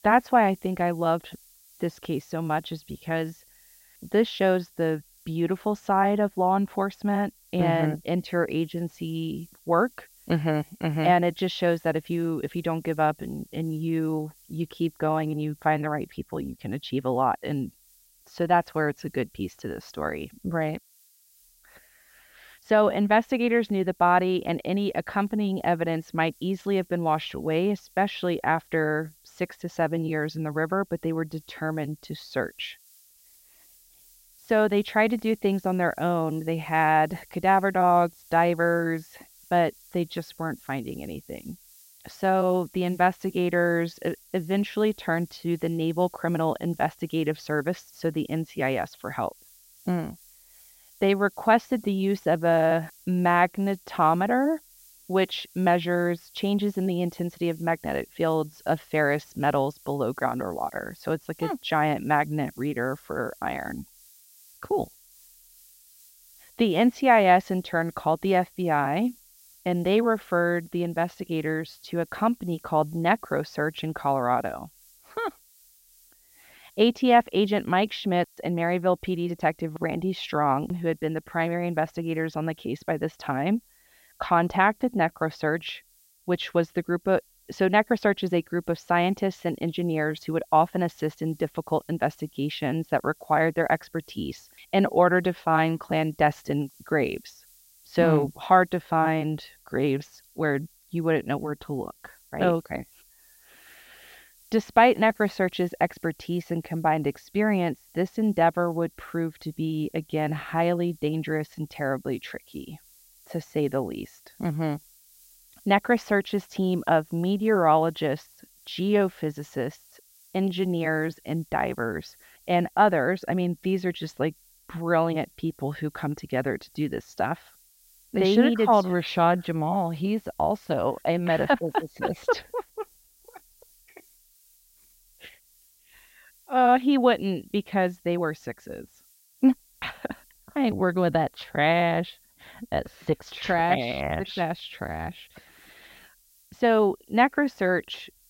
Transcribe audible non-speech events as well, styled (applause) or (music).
that's why I think I loved this case so much is because this shows the beautiful side of law enforcement and mm-hmm. interagency work. Mm-hmm, mm-hmm. And it just shows that if you if you don't give up and, and you you keep going and you find the right people, you can achieve a lot. And so that's where it's a good piece to this story, right. So investigators knew the body and any accompanying evidence might easily have been washed away, especially after six to seven years in the river, but they were determined to search. So they tried to do things on their own. They had cadaver dogs, divers, but they just weren't finding anything. So the investigators eventually turned to the Naval Criminal Investigative Service, so the NCIS, for help. Mm. They requested the use of a magnetometer, which measures changes in the intensity of the magnetic fields of ferrous metals below ground or water. So it's like mm. a giant magnet reader for iron. Cool. The NCIS, in turn, called the FBI and they referred the investigators to a company called Necrosearch in Colorado. Huh. ATF agent Mike Schmidt and Maryville PD detective Randy Strong, who had been the primary investigators on the case by this time, contacted Necrosearch, which was the group of So Necrosearch is a group of scientists and engineers who would often assist in difficult investigations that required their expertise in order to find clandestine graves. So, mm-hmm. hard to find graves where you wouldn't know where to look, right? Oh, okay. Despite NecroSearch's expertise and combined experience, this endeavor would prove to be, again, highly dangerous and terribly tricky, to say the least. Mm-hmm. NecroSearch's team of meteorologists, geophysicists, engineers, and divers, and others I mean, these are just like brilliant people who come together to do this stuff. They, they should have called tr- Rashad Jamal. He's also a metaphysicist. (laughs) uh, he wouldn't because they were sixes. (laughs) I ain't working with that trash. That six trash, trash, trash. So necrosearch,